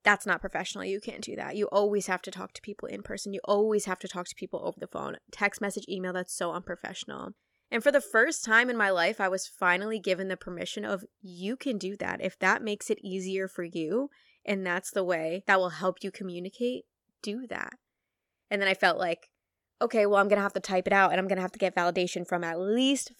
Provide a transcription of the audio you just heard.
that's not professional. You can't do that. You always have to talk to people in person. You always have to talk to people over the phone, text message, email. That's so unprofessional. And for the first time in my life, I was finally given the permission of you can do that. If that makes it easier for you and that's the way that will help you communicate, do that. And then I felt like, okay, well, I'm going to have to type it out and I'm going to have to get validation from at least